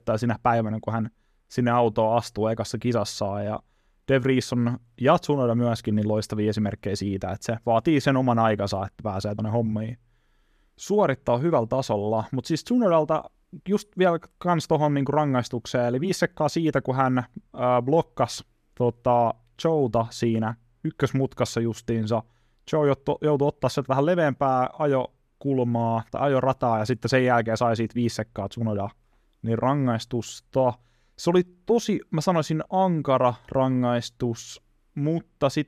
sinä päivänä, kun hän sinne autoon astuu ekassa kisassaan. Ja Devries on ja Tsunoda myöskin niin loistavia esimerkkejä siitä, että se vaatii sen oman aikansa, että pääsee tuonne hommiin suorittaa hyvällä tasolla. Mutta siis Tsunodalta just vielä kans tohon niin rangaistukseen, eli viisi siitä, kun hän blokkas äh, blokkasi tota, siinä ykkösmutkassa justiinsa, Joe joutui joutu ottaa sieltä vähän leveämpää ajokulmaa tai rataa ja sitten sen jälkeen sai siitä viisi sekkaa Niin rangaistusta. Se oli tosi, mä sanoisin, ankara rangaistus, mutta